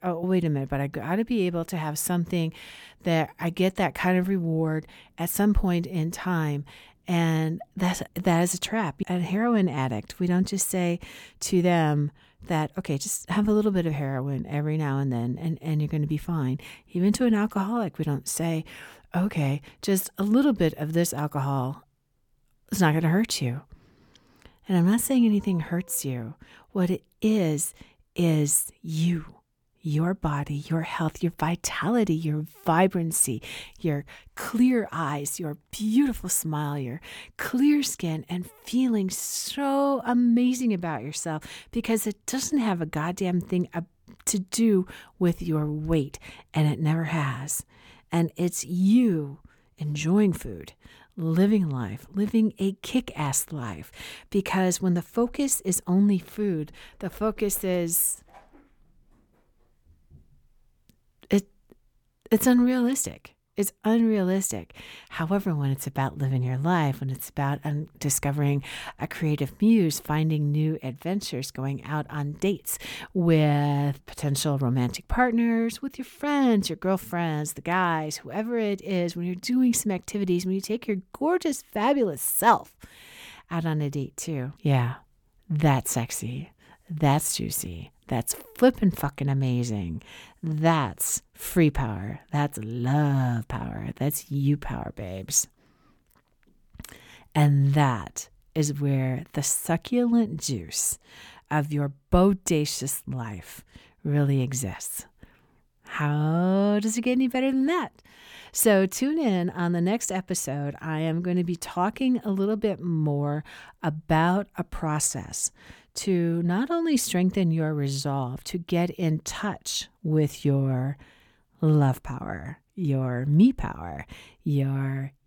oh, wait a minute! But I got to be able to have something that I get that kind of reward at some point in time, and that that is a trap. A heroin addict, we don't just say to them that, okay, just have a little bit of heroin every now and then, and and you're going to be fine. Even to an alcoholic, we don't say. Okay, just a little bit of this alcohol is not going to hurt you. And I'm not saying anything hurts you. What it is, is you, your body, your health, your vitality, your vibrancy, your clear eyes, your beautiful smile, your clear skin, and feeling so amazing about yourself because it doesn't have a goddamn thing to do with your weight. And it never has and it's you enjoying food living life living a kick-ass life because when the focus is only food the focus is it, it's unrealistic it's unrealistic. However, when it's about living your life, when it's about un- discovering a creative muse, finding new adventures, going out on dates with potential romantic partners, with your friends, your girlfriends, the guys, whoever it is, when you're doing some activities, when you take your gorgeous, fabulous self out on a date, too. Yeah, that's sexy. That's juicy. That's flipping fucking amazing. That's free power. That's love power. That's you power, babes. And that is where the succulent juice of your bodacious life really exists. How does it get any better than that? So, tune in on the next episode. I am going to be talking a little bit more about a process. To not only strengthen your resolve, to get in touch with your love power, your me power, your